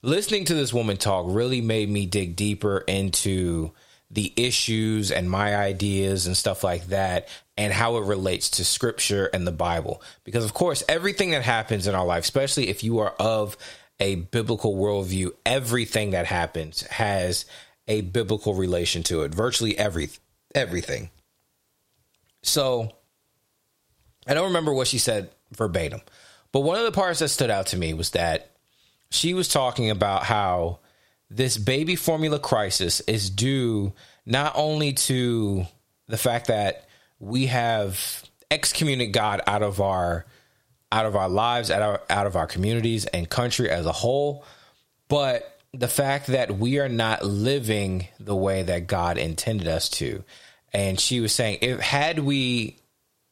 listening to this woman talk really made me dig deeper into the issues and my ideas and stuff like that, and how it relates to Scripture and the Bible. Because, of course, everything that happens in our life, especially if you are of a biblical worldview everything that happens has a biblical relation to it virtually every everything so i don't remember what she said verbatim but one of the parts that stood out to me was that she was talking about how this baby formula crisis is due not only to the fact that we have excommunicated god out of our out of our lives out of our, out of our communities and country as a whole but the fact that we are not living the way that God intended us to and she was saying if had we